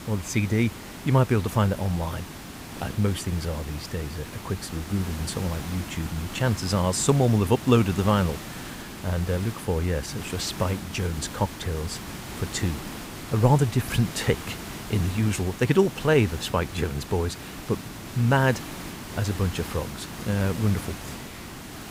or the cd you might be able to find it online as most things are these days a quick sort of google and someone like youtube and your chances are someone will have uploaded the vinyl and uh, look for yes it's just spike jones cocktails for two a rather different take in the usual. They could all play the Spike Jones boys, but mad as a bunch of frogs. Uh, wonderful.